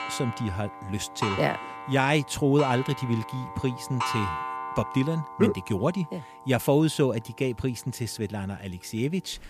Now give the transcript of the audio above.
som de har lyst til. Yeah. Jeg troede aldrig, de ville give prisen til Bob Dylan, mm. men det gjorde de. Yeah. Jeg forudså, at de gav prisen til Svetlana Aleksejevic. Øh,